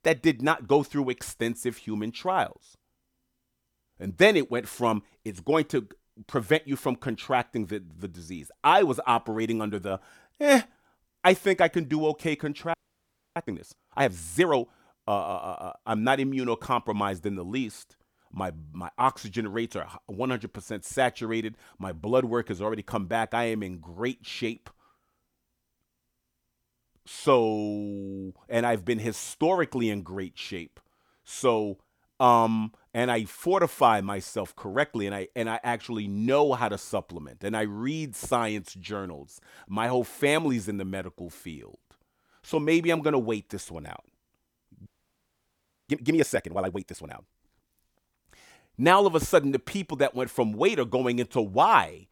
that did not go through extensive human trials. And then it went from, it's going to prevent you from contracting the, the disease. I was operating under the, eh, I think I can do okay contracting this. I have zero, uh, uh, uh, I'm not immunocompromised in the least. My, my oxygen rates are 100% saturated. My blood work has already come back. I am in great shape so and i've been historically in great shape so um and i fortify myself correctly and i and i actually know how to supplement and i read science journals my whole family's in the medical field so maybe i'm going to wait this one out give me give me a second while i wait this one out now all of a sudden the people that went from wait are going into why